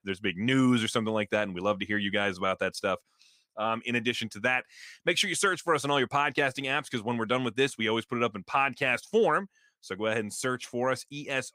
there's big news or something like that. And we love to hear you guys about that stuff. Um, in addition to that, make sure you search for us on all your podcasting apps because when we're done with this, we always put it up in podcast form. So, go ahead and search for us,